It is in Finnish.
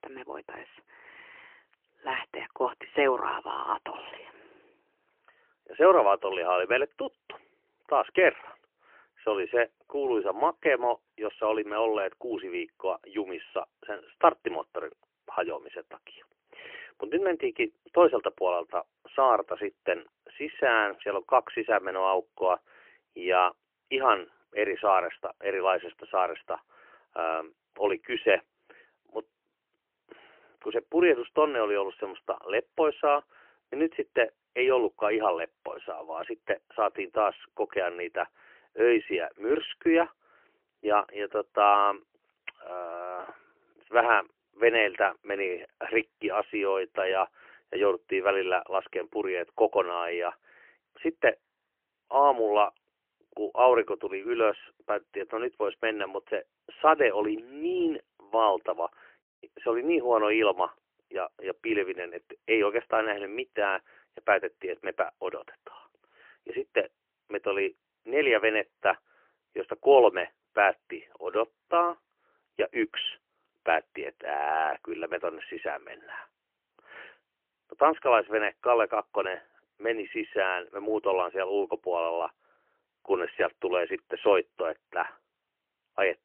me voitaisiin lähteä kohti seuraavaa atollia. Ja seuraava atollia oli meille tuttu, taas kerran. Se oli se kuuluisa makemo, jossa olimme olleet kuusi viikkoa jumissa sen starttimoottorin hajoamisen takia. Mutta nyt mentiinkin toiselta puolelta Saarta sitten sisään. Siellä on kaksi sisäänmenoaukkoa ja ihan eri saaresta, erilaisesta saaresta ää, oli kyse. mut kun se purjehdus tonne oli ollut semmoista leppoisaa, niin nyt sitten ei ollutkaan ihan leppoisaa, vaan sitten saatiin taas kokea niitä öisiä myrskyjä ja, ja tota, ää, vähän. Veneiltä meni rikki asioita ja, ja jouduttiin välillä laskeen purjeet kokonaan. Ja sitten aamulla kun aurinko tuli ylös, päätettiin, että no nyt voisi mennä, mutta se sade oli niin valtava, se oli niin huono ilma ja, ja pilvinen, että ei oikeastaan nähnyt mitään ja päätettiin, että mepä odotetaan. Ja sitten me oli neljä venettä, joista kolme päätti odottaa ja yksi. Päätti, että ää, kyllä me tonne sisään mennään. No, tanskalaisvene Kalle Kakkonen meni sisään. Me muut ollaan siellä ulkopuolella, kunnes sieltä tulee sitten soitto, että